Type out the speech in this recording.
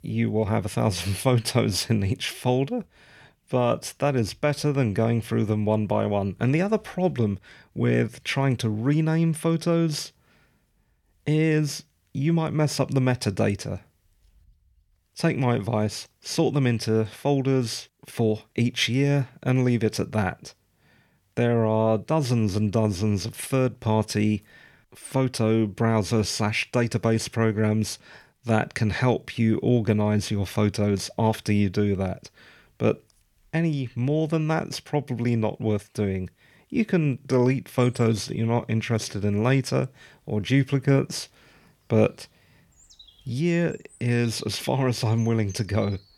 you will have a thousand photos in each folder, but that is better than going through them one by one. And the other problem with trying to rename photos is you might mess up the metadata take my advice sort them into folders for each year and leave it at that there are dozens and dozens of third-party photo browser slash database programs that can help you organize your photos after you do that but any more than that's probably not worth doing you can delete photos that you're not interested in later or duplicates, but year is as far as I'm willing to go.